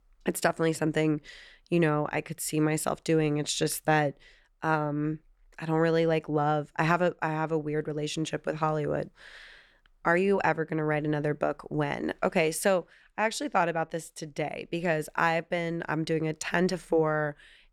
it's definitely something, you know, I could see myself doing. It's just that um I don't really like love. I have a I have a weird relationship with Hollywood. Are you ever going to write another book? When? Okay, so I actually thought about this today because I've been I'm doing a ten to four